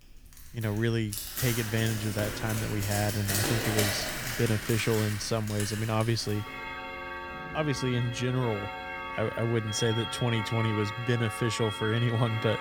you know really Take advantage of that time that we had, and I think it was beneficial in some ways. I mean, obviously, obviously in general, I, I wouldn't say that twenty twenty was beneficial for anyone. But